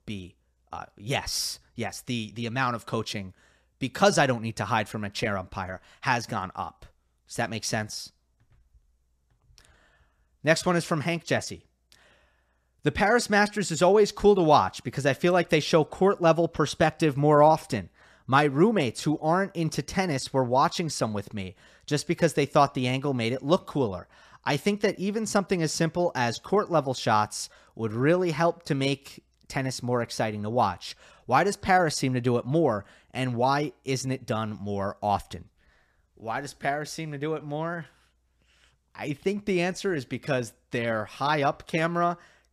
be. Uh, yes. Yes, the the amount of coaching because I don't need to hide from a chair umpire has gone up. Does that make sense? Next one is from Hank Jesse. The Paris Masters is always cool to watch because I feel like they show court level perspective more often. My roommates who aren't into tennis were watching some with me just because they thought the angle made it look cooler. I think that even something as simple as court level shots would really help to make Tennis more exciting to watch. Why does Paris seem to do it more, and why isn't it done more often? Why does Paris seem to do it more? I think the answer is because their high up camera